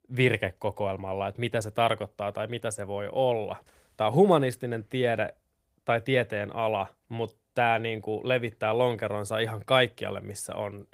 virkekokoelmalla, että mitä se tarkoittaa tai mitä se voi olla. Tämä on humanistinen tiede tai tieteen ala, mutta Tämä niin levittää lonkeronsa ihan kaikkialle, missä on